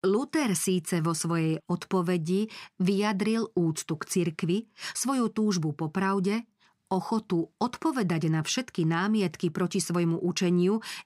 Luther síce vo svojej odpovedi vyjadril úctu k cirkvi, svoju túžbu po pravde ochotu odpovedať na všetky námietky proti svojmu učeniu